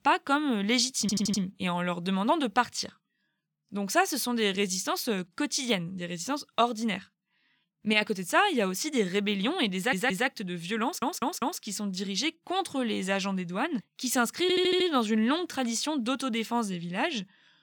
pas comme légitimes, et en leur demandant de partir. Donc ça, ce sont des résistances quotidiennes, des résistances ordinaires. Mais à côté de ça, il y a aussi des rébellions et des actes de violence qui sont dirigés contre les agents des douanes, qui s'inscrivent dans une longue tradition d'autodéfense des villages,